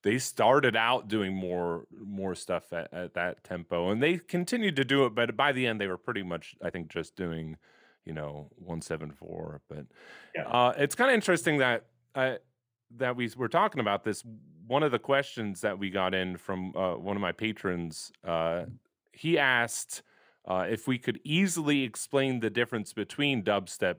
they started out doing more more stuff at, at that tempo and they continued to do it but by the end they were pretty much i think just doing you know 174 but yeah. uh it's kind of interesting that i that we were talking about this one of the questions that we got in from uh, one of my patrons uh, he asked uh, if we could easily explain the difference between dubstep